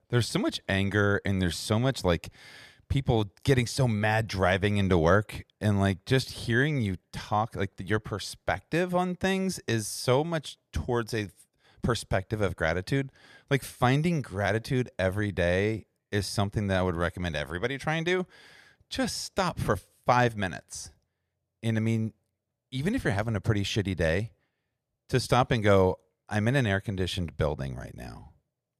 There's so much anger and there's so much like people getting so mad driving into work and like just hearing you talk, like your perspective on things is so much towards a perspective of gratitude. Like finding gratitude every day is something that I would recommend everybody try and do. Just stop for five minutes. And I mean, even if you're having a pretty shitty day, to stop and go, I'm in an air conditioned building right now.